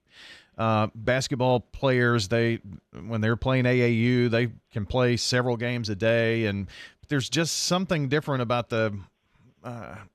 basketball players they when they're playing AAU they can play several games a day, and but there's just something different about the